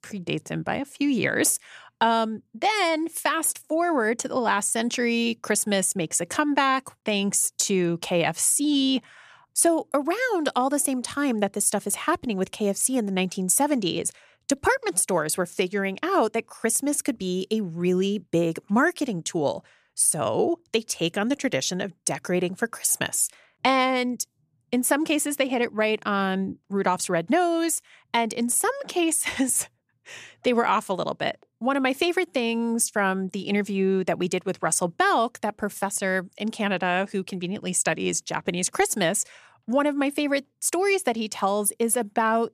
predates him by a few years. Um, then, fast forward to the last century, Christmas makes a comeback thanks to KFC. So, around all the same time that this stuff is happening with KFC in the 1970s, department stores were figuring out that Christmas could be a really big marketing tool. So, they take on the tradition of decorating for Christmas. And in some cases, they hit it right on Rudolph's red nose. And in some cases, they were off a little bit. One of my favorite things from the interview that we did with Russell Belk, that professor in Canada who conveniently studies Japanese Christmas, one of my favorite stories that he tells is about